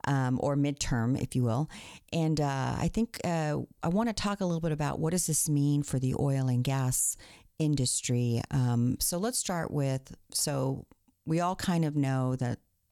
um, or midterm if you will and uh, i think uh, i want to talk a little bit about what does this mean for the oil and gas industry um, so let's start with so we all kind of know that